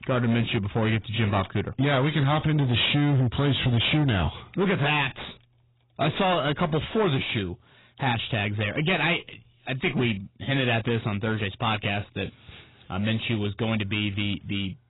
Gardner Minshew before we get to Jim Bob Cooter? Yeah, we can hop into the shoe who plays for the shoe now. Look at that. I saw a couple for the shoe hashtags there. Again, I. I think we hinted at this on Thursday's podcast that uh, Minshew was going to be the the